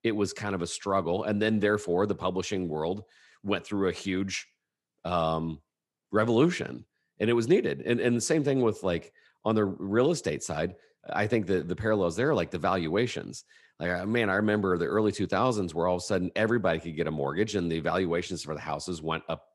it was kind of a struggle and then therefore the publishing world went through a huge um, revolution and it was needed. And, and the same thing with like on the real estate side, I think the, the parallels there are like the valuations. Like man, I remember the early two thousands where all of a sudden everybody could get a mortgage and the valuations for the houses went up,